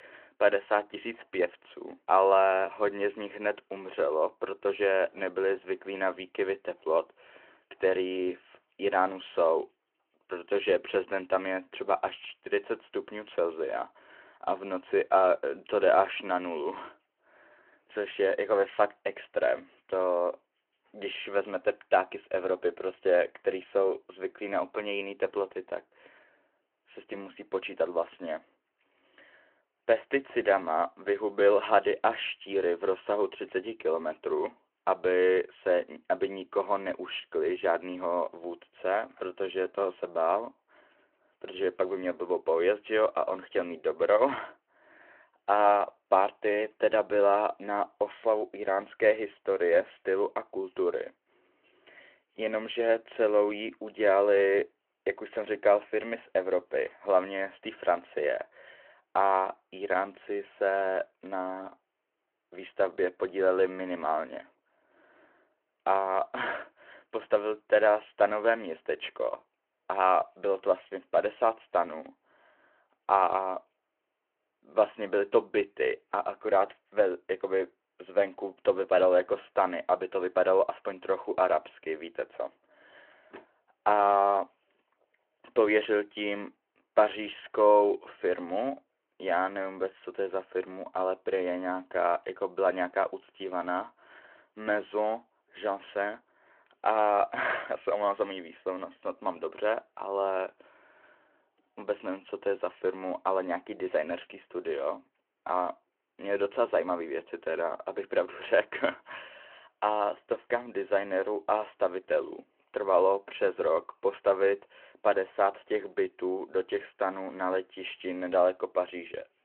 50 tisíc pěvců, ale hodně z nich hned umřelo, protože nebyli zvyklí na výkyvy teplot, který v Iránu jsou, protože přes den tam je třeba až 40 stupňů Celzia a v noci a to jde až na nulu. Což je jako je fakt extrém. To, když vezmete ptáky z Evropy, prostě, který jsou zvyklí na úplně jiný teploty, tak se s tím musí počítat vlastně. Pesticidama vyhubil hady a štíry v rozsahu 30 km, aby, se, aby nikoho neuškli, žádného vůdce, protože toho se bál, Protože pak by měl blbou pověst, že jo, a on chtěl mít dobrou. A párty teda byla na oslavu iránské historie, stylu a kultury. Jenomže celou ji udělali, jak už jsem říkal, firmy z Evropy, hlavně z té Francie. A Iránci se na výstavbě podíleli minimálně. A postavil teda stanové městečko a bylo to vlastně v 50 stanů a vlastně byly to byty a akorát jakoby zvenku to vypadalo jako stany, aby to vypadalo aspoň trochu arabsky, víte co. A pověřil tím pařížskou firmu, já nevím vůbec, co to je za firmu, ale nějaká, jako byla nějaká uctívaná, Mezo Jean a já se samý za mý výslovnost, snad mám dobře, ale vůbec nevím, co to je za firmu, ale nějaký designerský studio a mě docela zajímavý věci teda, abych pravdu řekl. A stovkám designerů a stavitelů trvalo přes rok postavit 50 těch bytů do těch stanů na letišti nedaleko Paříže.